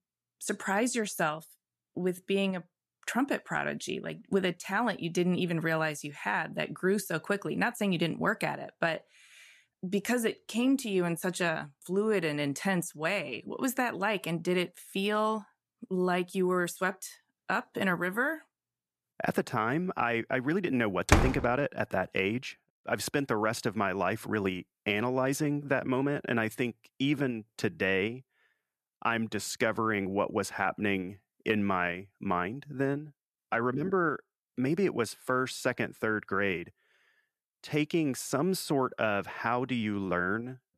surprise yourself with being a trumpet prodigy, like with a talent you didn't even realize you had that grew so quickly? Not saying you didn't work at it, but because it came to you in such a fluid and intense way, what was that like? And did it feel like you were swept up in a river? At the time, I, I really didn't know what to think about it at that age. I've spent the rest of my life really analyzing that moment. And I think even today, I'm discovering what was happening in my mind then. I remember maybe it was first, second, third grade, taking some sort of how do you learn